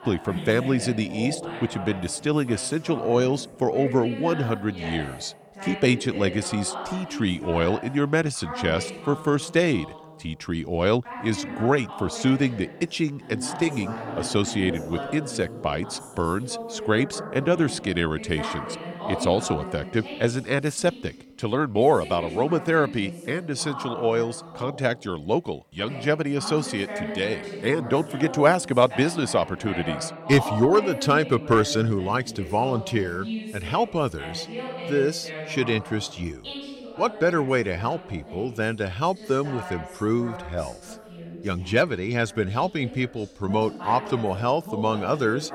from families in the East which have been distilling essential oils for over 100 years keep ancient legacies tea tree oil in your medicine chest for first aid tea tree oil is great for soothing the itching and stinging associated with insect bites burns scrapes and other skin irritations it's also effective as an antiseptic to learn more about aromatherapy and essential oils contact your local Yongevity associate today and don't forget to ask about business opportunities if you're the type of person who likes to volunteer and help others. This should interest you. What better way to help people than to help them with improved health? Longevity has been helping people promote optimal health, among others,